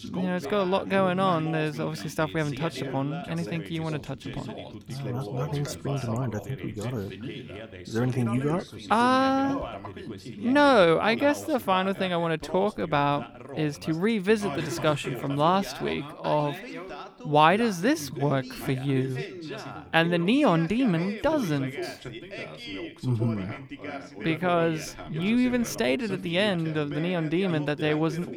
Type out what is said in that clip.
you know it's got a lot going on there's obviously stuff we haven't touched upon anything you want to touch upon uh, nothing spring to mind I think we got it is there anything you got uh no I guess the final thing I want to talk about is to revisit the discussion from last week of why does this work for you and the neon demon doesn't mm-hmm because you even stated at the end of the Neon Demon that there wasn't